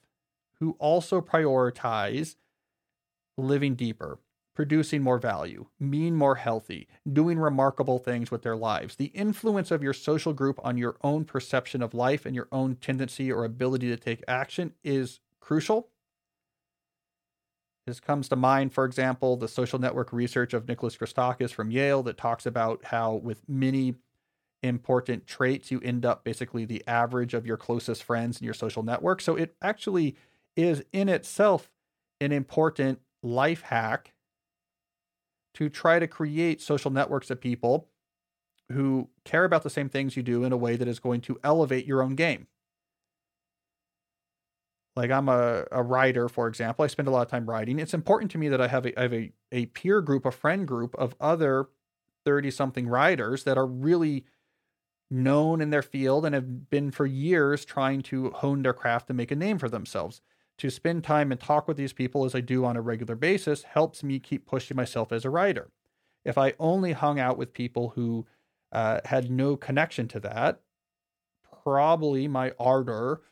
who also prioritize living deeper, producing more value, being more healthy, doing remarkable things with their lives. The influence of your social group on your own perception of life and your own tendency or ability to take action is crucial. This comes to mind, for example, the social network research of Nicholas Christakis from Yale that talks about how with many important traits, you end up basically the average of your closest friends in your social network. So it actually is in itself an important life hack to try to create social networks of people who care about the same things you do in a way that is going to elevate your own game. Like, I'm a, a writer, for example. I spend a lot of time writing. It's important to me that I have a, I have a, a peer group, a friend group of other 30 something writers that are really known in their field and have been for years trying to hone their craft and make a name for themselves. To spend time and talk with these people as I do on a regular basis helps me keep pushing myself as a writer. If I only hung out with people who uh, had no connection to that, probably my ardor